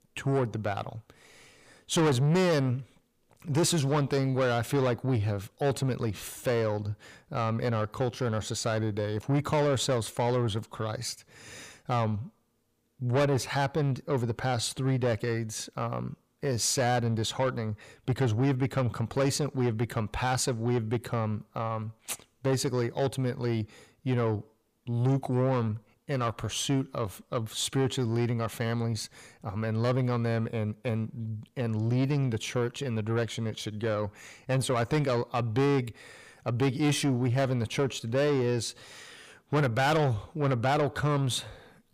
toward the battle. So as men this is one thing where i feel like we have ultimately failed um, in our culture and our society today if we call ourselves followers of christ um, what has happened over the past three decades um, is sad and disheartening because we have become complacent we have become passive we have become um, basically ultimately you know lukewarm in our pursuit of, of spiritually leading our families um, and loving on them and, and, and leading the church in the direction it should go. And so I think a, a big a big issue we have in the church today is when a battle, when a battle comes,